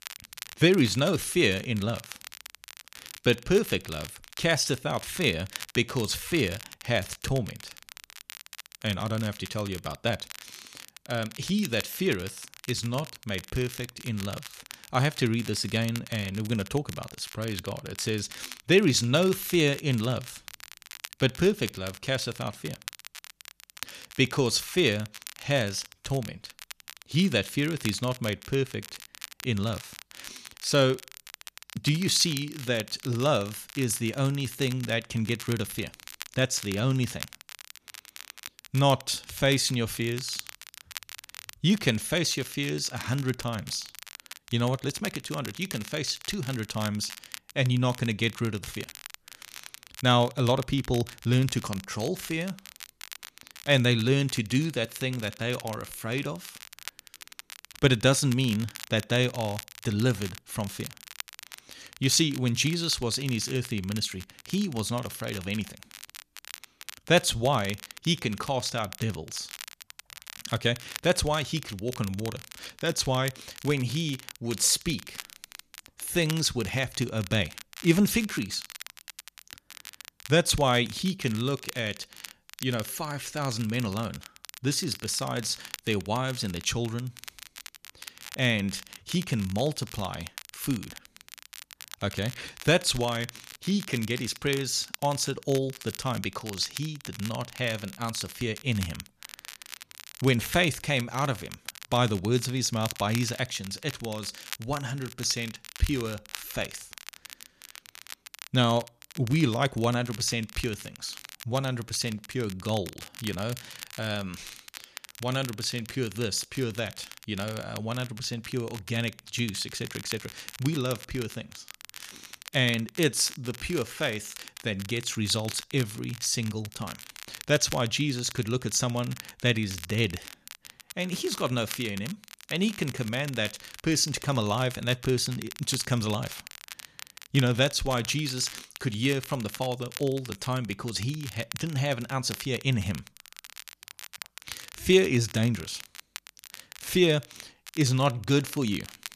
There is no fear in love, but perfect love casteth out fear because fear hath torment. And I don't have to tell you about that. Um, he that feareth is not made perfect in love. I have to read this again and we're going to talk about this. Praise God. It says, There is no fear in love, but perfect love casteth out fear because fear has torment. He that feareth is not made perfect in love so do you see that love is the only thing that can get rid of fear that's the only thing not facing your fears you can face your fears a hundred times you know what let's make it 200 you can face it 200 times and you're not going to get rid of the fear now a lot of people learn to control fear and they learn to do that thing that they are afraid of but it doesn't mean that they are, Delivered from fear. You see, when Jesus was in his earthly ministry, he was not afraid of anything. That's why he can cast out devils. Okay? That's why he could walk on water. That's why when he would speak, things would have to obey, even fig trees. That's why he can look at, you know, 5,000 men alone. This is besides their wives and their children. And he can multiply food. Okay? That's why he can get his prayers answered all the time because he did not have an ounce of fear in him. When faith came out of him by the words of his mouth, by his actions, it was 100% pure faith. Now, we like 100% pure things, 100% pure gold, you know? Um. pure this, pure that, you know, uh, 100% pure organic juice, etc., etc. We love pure things. And it's the pure faith that gets results every single time. That's why Jesus could look at someone that is dead and he's got no fear in him. And he can command that person to come alive and that person just comes alive. You know, that's why Jesus could hear from the Father all the time because he didn't have an ounce of fear in him. Fear is dangerous. Fear is not good for you.